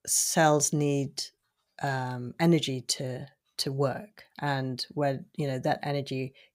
cells need um, energy to to work and where you know that energy